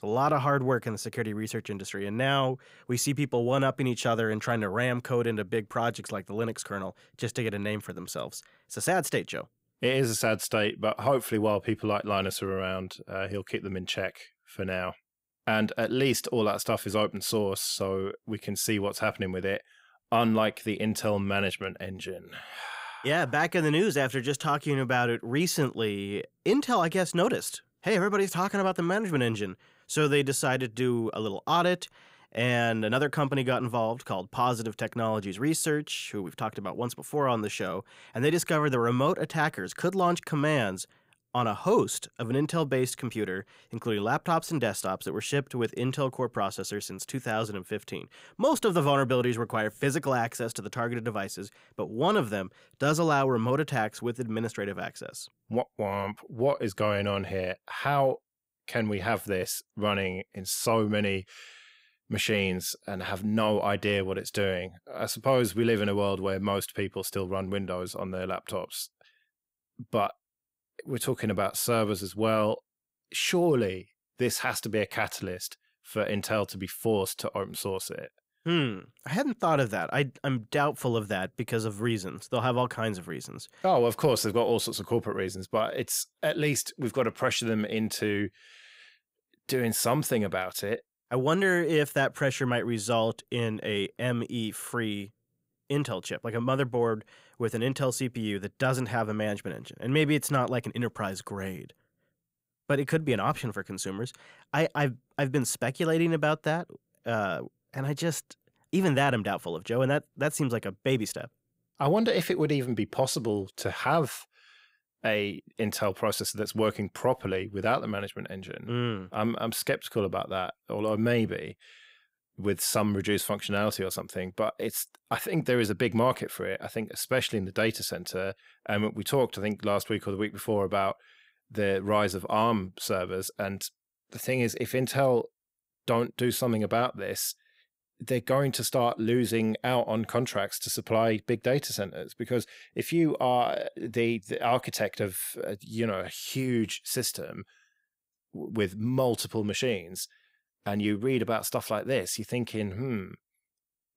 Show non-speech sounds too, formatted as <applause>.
a lot of hard work in the security research industry. And now we see people one upping each other and trying to ram code into big projects like the Linux kernel just to get a name for themselves. It's a sad state, Joe. It is a sad state, but hopefully, while people like Linus are around, uh, he'll keep them in check for now. And at least all that stuff is open source, so we can see what's happening with it, unlike the Intel management engine. <sighs> Yeah, back in the news after just talking about it recently, Intel, I guess, noticed hey, everybody's talking about the management engine. So they decided to do a little audit, and another company got involved called Positive Technologies Research, who we've talked about once before on the show, and they discovered that remote attackers could launch commands on a host of an Intel-based computer, including laptops and desktops that were shipped with Intel Core processors since 2015. Most of the vulnerabilities require physical access to the targeted devices, but one of them does allow remote attacks with administrative access. What what is going on here? How can we have this running in so many machines and have no idea what it's doing? I suppose we live in a world where most people still run Windows on their laptops, but we're talking about servers as well. Surely this has to be a catalyst for Intel to be forced to open source it. Hmm. I hadn't thought of that. I, I'm doubtful of that because of reasons. They'll have all kinds of reasons. Oh, of course. They've got all sorts of corporate reasons, but it's at least we've got to pressure them into doing something about it. I wonder if that pressure might result in a ME free. Intel chip like a motherboard with an Intel CPU that doesn't have a management engine and maybe it's not like an enterprise grade but it could be an option for consumers I' I've, I've been speculating about that uh, and I just even that I'm doubtful of Joe and that that seems like a baby step I wonder if it would even be possible to have a Intel processor that's working properly without the management engine mm. I'm, I'm skeptical about that although maybe. With some reduced functionality or something, but it's. I think there is a big market for it. I think, especially in the data center. And um, we talked, I think, last week or the week before, about the rise of ARM servers. And the thing is, if Intel don't do something about this, they're going to start losing out on contracts to supply big data centers. Because if you are the, the architect of, uh, you know, a huge system w- with multiple machines. And you read about stuff like this. You're thinking, "Hmm,